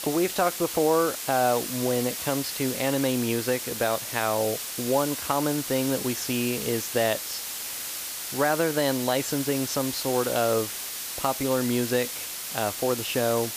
We've talked before uh, when it comes to anime music about how one common thing that we see is that rather than licensing some sort of popular music uh, for the show,